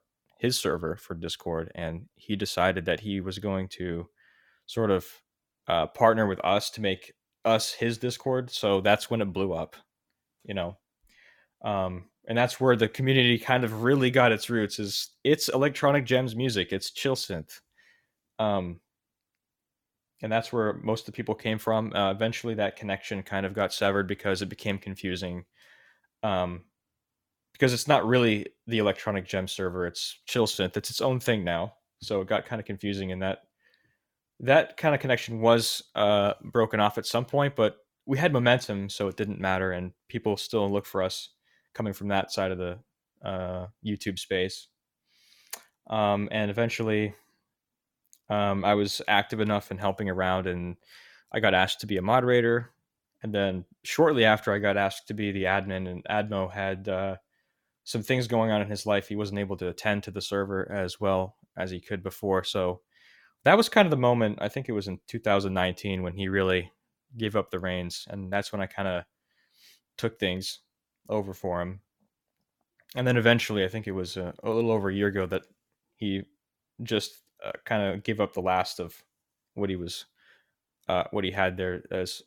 his server for discord and he decided that he was going to sort of uh, partner with us to make us his discord so that's when it blew up you know um, and that's where the community kind of really got its roots is it's electronic gems music it's Chill um and that's where most of the people came from uh, eventually that connection kind of got severed because it became confusing um, because it's not really the electronic gem server it's chill synth it's its own thing now so it got kind of confusing and that, that kind of connection was uh, broken off at some point but we had momentum so it didn't matter and people still look for us coming from that side of the uh, youtube space um, and eventually um, i was active enough and helping around and i got asked to be a moderator and then shortly after i got asked to be the admin and admo had uh, some things going on in his life he wasn't able to attend to the server as well as he could before so that was kind of the moment i think it was in 2019 when he really gave up the reins and that's when i kind of took things over for him and then eventually i think it was a little over a year ago that he just kind of give up the last of what he was uh, what he had there as